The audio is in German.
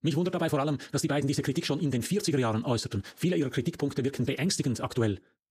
Mich wundert dabei vor allem, dass die beiden diese Kritik schon in den 40er Jahren äußerten. Viele ihrer Kritikpunkte wirken beängstigend aktuell.